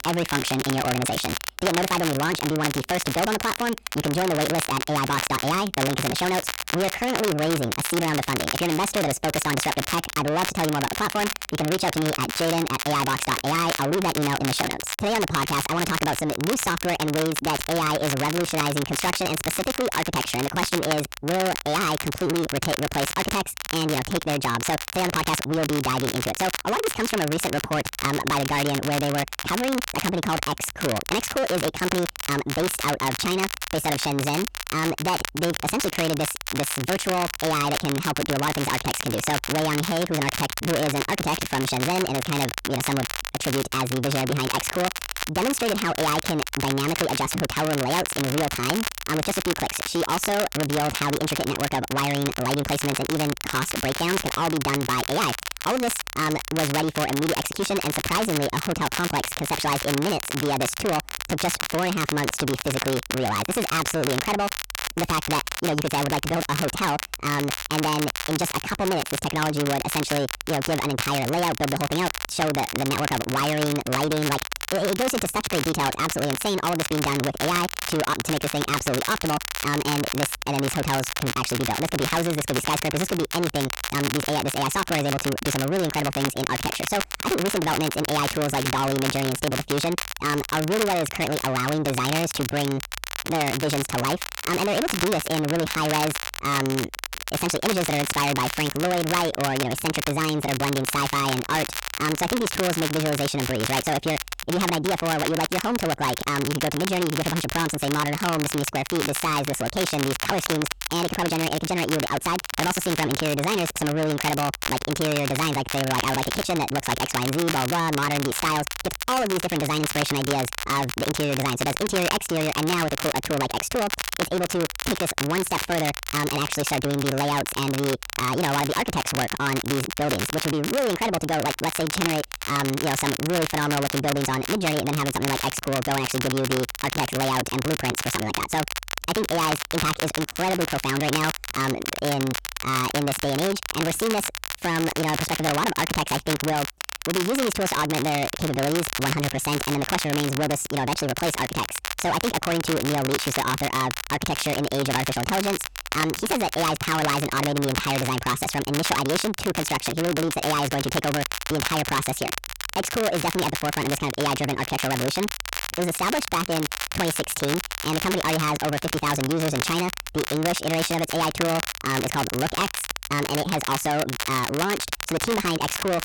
every function in your organization. To get notified when we launch and be one of the first to build on the platform, you can join the waitlist at AIBOX.ai. The link is in the show notes we are currently raising a seed round of funding if you're an investor that is focused on disruptive tech i'd love to tell you more about the platform you can reach out to me at jaden at aibox.ai i'll leave that email in the show notes today on the podcast i want to talk about some new software and ways that ai is revolutionizing construction and specifically architecture and the question is will ai completely reta- replace architects and you know take their jobs so Today on the podcast, we'll be diving into it. So a lot of this comes from a recent report um, by the Guardian where they were covering a company called Xcool. And Xcool is a company um, based out of China, based out of Shenzhen, um, that they've essentially created this, this virtual AI that can help do a lot of things that architects can do. So Wei-Yang Hei, who's an architect, who is an architect from Shenzhen, and is kind of, you know, some would a tribute as the visionary behind xcool demonstrated how ai can dynamically adjust hotel room layouts in real time um, with just a few clicks she also revealed how the intricate network of wiring lighting placements and even cost breakdowns can all be done by ai all of this um, was ready for immediate execution and surprisingly a hotel complex conceptualized in minutes via this tool took just four and a half months to be physically realized. This is absolutely incredible. The fact that you know you could say I would like to build a hotel um, and then in just a couple minutes this technology would essentially you know give an entire layout, build the whole thing out, show the the network of wiring, lighting, like it, it goes into such great detail. it's absolutely insane. All of this being done with AI to op- to make this thing absolutely optimal. Um, and this, and then these hotels can actually be built. And This could be houses. This could be skyscrapers. This could be anything. Um, these AI, this AI software is able to do some really incredible things in architecture. So I think recent developments in AI tools like Dolly, Midjourney, and Stable Diffusion um, are really what is currently allowing designers to bring their visions to life, um, and they're able to do this in really high res. Um, essentially images that are inspired by frank lloyd wright or you know eccentric designs that are blending sci-fi and art um, so i think these tools make visualization a breeze right so if you're if you have an idea for what you would like your home to look like um, you could go to midjourney you could give it a bunch of prompts and say modern home this many square feet this size this location these color schemes and it could probably generate and it could generate you the outside but i've also seen from interior designers some really incredible like interior designs, like they were like, I would like a kitchen that looks like x, y, and z, blah, blah, blah, modern, these styles gets all of these different design inspiration ideas of the interior design. So it does interior exterior. And now with a cool a tool like x tool, it's able to take this one step further, um, and actually start doing the layouts and the, uh, you know, a lot of the architects work on these buildings, which would be really incredible to go like, let's say generate um, you know, some really phenomenal looking buildings on midjourney and then having something like XCool go and actually give you the architects layout and blueprints for something like that. So I think AI's impact is incredibly profound right now um, in, uh, in this day and age. And we're seeing this from you know a perspective that a lot of architects I think will will be using these tools to augment their capabilities 100%. And then the question remains, will this you know eventually replace architects? So, I think according to Neil Leach, who's the author of Architecture in the Age of Artificial Intelligence, um, he says that AI's power lies in automating the entire design process from initial ideation to construction. He really believes that AI is going to take over the entire process here. XCool is definitely at the forefront of this kind of AI driven architectural revolution. It was established back in 2016, and the company already has over 50,000 users in China. The English iteration of its AI tool. Um, is called lookx um, and it has also uh, launched so the team behind xcool